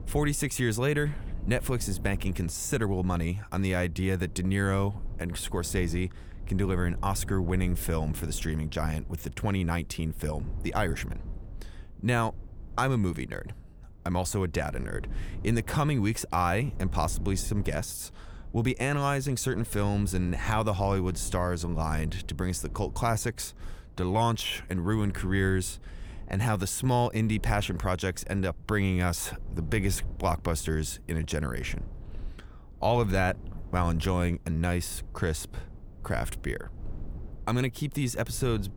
46 years later, Netflix is banking considerable money on the idea that De Niro and Scorsese can deliver an Oscar winning film for the streaming giant with the 2019 film, The Irishman. Now, I'm a movie nerd. I'm also a data nerd. In the coming weeks, I and possibly some guests will be analyzing certain films and how the Hollywood stars aligned to bring us the cult classics, to launch and ruin careers, and how the small indie passion projects end up bringing us the biggest blockbusters in a generation. All of that while enjoying a nice, crisp craft beer. I'm going to keep these episodes